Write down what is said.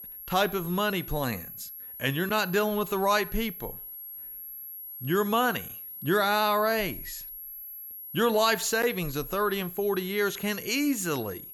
type of money plans and you're not dealing with the right people, your money, your IRAs, your life savings of 30 and 40 years can easily